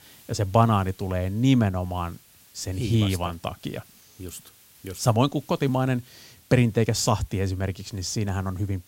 Ja se banaani tulee nimenomaan sen hiivasta. hiivan takia. Just, just. Samoin kuin kotimainen perinteikä sahti esimerkiksi, niin siinähän on hyvin